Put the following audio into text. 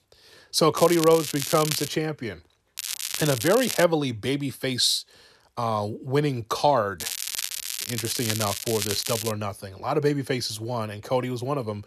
so Cody Rhodes becomes the champion and a very heavily babyface uh winning card. Interesting enough for this double or nothing. A lot of baby faces won, and Cody was one of them.